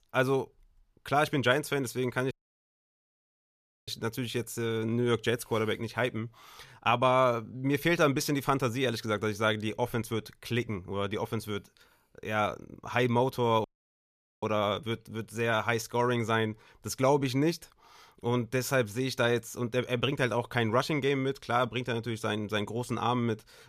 also. Klar, ich bin Giants-Fan, deswegen kann ich natürlich jetzt äh, New York Jets Quarterback nicht hypen, aber mir fehlt da ein bisschen die Fantasie, ehrlich gesagt, dass ich sage, die Offense wird klicken oder die Offense wird ja, High-Motor oder wird, wird sehr High-Scoring sein, das glaube ich nicht und deshalb sehe ich da jetzt, und er, er bringt halt auch kein Rushing-Game mit, klar bringt er natürlich seinen, seinen großen Arm mit